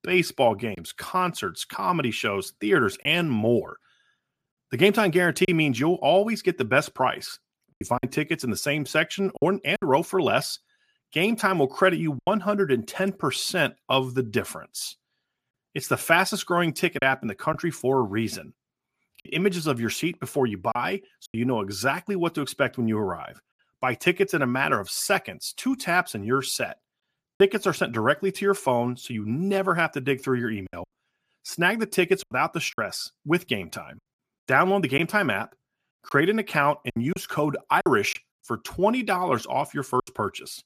baseball games, concerts, comedy shows, theaters, and more. The Game Time guarantee means you'll always get the best price. If you find tickets in the same section or, and a row for less, Game Time will credit you 110% of the difference. It's the fastest growing ticket app in the country for a reason. Get images of your seat before you buy so you know exactly what to expect when you arrive. Buy tickets in a matter of seconds, two taps and you're set. Tickets are sent directly to your phone so you never have to dig through your email. Snag the tickets without the stress with GameTime. Download the GameTime app, create an account and use code IRISH for $20 off your first purchase.